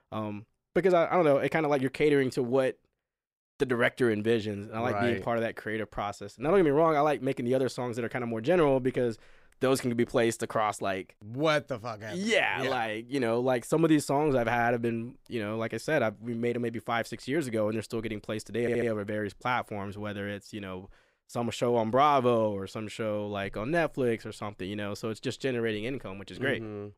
um because i, I don't know it kind of like you're catering to what the director envisions, and I like right. being part of that creative process. And I don't get me wrong, I like making the other songs that are kind of more general because those can be placed across like what the fuck, yeah, yeah, like you know, like some of these songs I've had have been, you know, like I said, we made them maybe five, six years ago, and they're still getting placed today over various platforms. Whether it's you know some show on Bravo or some show like on Netflix or something, you know, so it's just generating income, which is great.